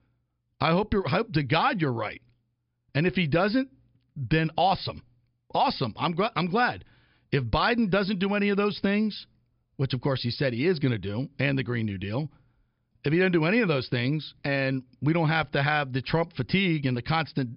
I hope you're I hope to God you're right. And if he doesn't, then awesome. Awesome. I'm glad, I'm glad. If Biden doesn't do any of those things, which of course he said he is going to do, and the Green New Deal, if he doesn't do any of those things, and we don't have to have the Trump fatigue and the constant